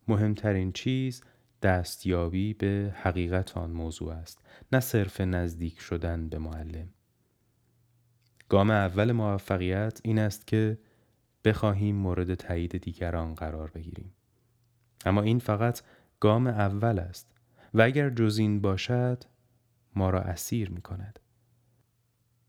مهمترین چیز دستیابی به حقیقت آن موضوع است نه صرف نزدیک شدن به معلم گام اول موفقیت این است که بخواهیم مورد تایید دیگران قرار بگیریم. اما این فقط گام اول است و اگر جز این باشد ما را اسیر می کند.